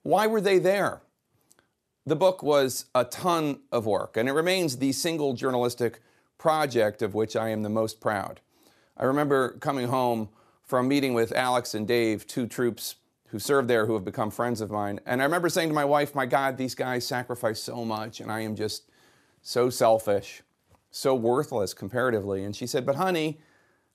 Why were they there? The book was a ton of work, and it remains the single journalistic project of which I am the most proud. I remember coming home from meeting with Alex and Dave, two troops who served there who have become friends of mine, and I remember saying to my wife, My God, these guys sacrificed so much, and I am just so selfish, so worthless comparatively. And she said, But honey,